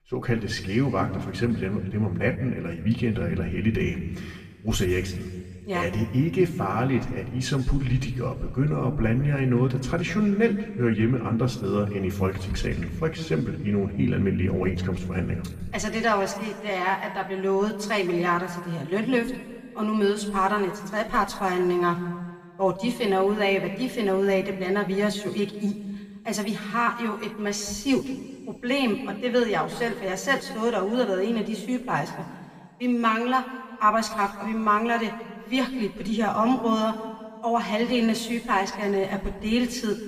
såkaldte skæve vagter, f.eks. dem om natten eller i weekender eller helgedage. Rosa Jæksen. Ja. Er det ikke farligt, at I som politikere begynder at blande jer i noget, der traditionelt hører hjemme andre steder end i folketingssalen, for eksempel i nogle helt almindelige overenskomstforhandlinger? Altså det, der jo er sket, det er, at der blev lovet 3 milliarder til det her lønløft, og nu mødes parterne til trepartsforhandlinger, hvor de finder ud af, hvad de finder ud af, det blander vi os jo ikke i. Altså vi har jo et massivt problem, og det ved jeg jo selv, for jeg har selv stået derude og været en af de sygeplejersker. Vi mangler arbejdskraft, og vi mangler det virkelig på de her områder. Over halvdelen af sygeplejerskerne er på deltid.